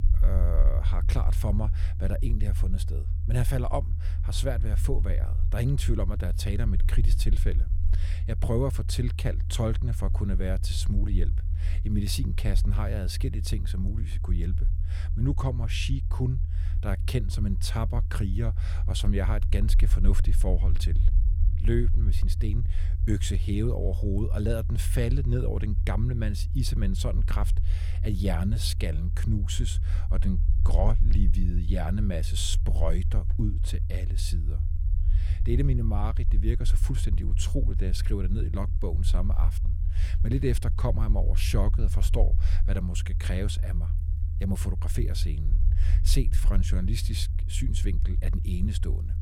har klart for mig, hvad der egentlig har fundet sted. Men han falder om, har svært ved at få vejret. Der er ingen tvivl om, at der er tale om et kritisk tilfælde. Jeg prøver at få tilkaldt tolkene for at kunne være til smule I medicinkassen har jeg adskillige ting, som muligvis kunne hjælpe. Men nu kommer Shi Kun, der er kendt som en tapper kriger, og som jeg har et ganske fornuftigt forhold til. Løben med sin sten, økse hævet over hovedet og lader den falde ned over den gamle mands isse med en sådan kraft, at hjerneskallen knuses og den grålighvide hjernemasse sprøjter ud til alle sider. Det er et af mine mareridt. Det virker så fuldstændig utroligt, da jeg skriver det ned i logbogen samme aften. Men lidt efter kommer jeg mig over chokket og forstår, hvad der måske kræves af mig. Jeg må fotografere scenen. Set fra en journalistisk synsvinkel af den enestående.